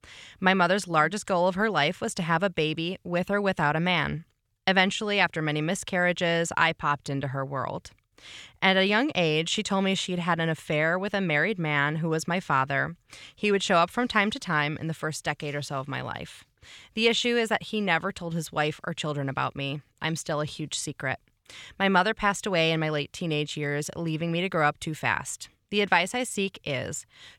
My mother's largest goal of her life was to have a baby with or without a man. Eventually, after many miscarriages, I popped into her world. At a young age, she told me she'd had an affair with a married man who was my father. He would show up from time to time in the first decade or so of my life. The issue is that he never told his wife or children about me. I'm still a huge secret. My mother passed away in my late teenage years, leaving me to grow up too fast. The advice I seek is